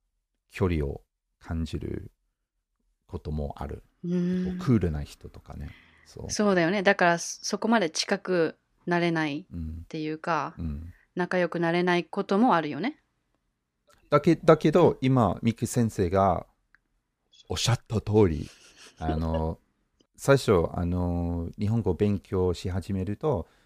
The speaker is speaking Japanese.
距離を感じることもあるークールな人とかねそう,そうだよねだからそこまで近くなれないっていうか、うん、仲良くなれないこともあるよね、うん、だ,けだけど今三木先生がおっしゃったとおりあの 最初、あの、日本語を勉強し始めると